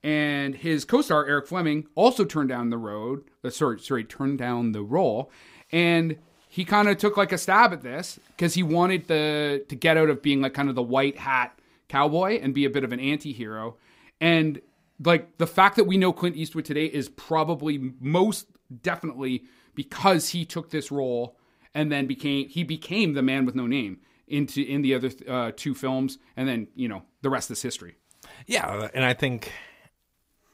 and his co-star eric fleming also turned down the road uh, sorry, sorry turned down the role and he kind of took like a stab at this because he wanted the, to get out of being like kind of the white hat cowboy and be a bit of an anti-hero and like the fact that we know clint eastwood today is probably most definitely because he took this role and then became he became the man with no name into in the other uh, two films, and then you know the rest is history. Yeah, and I think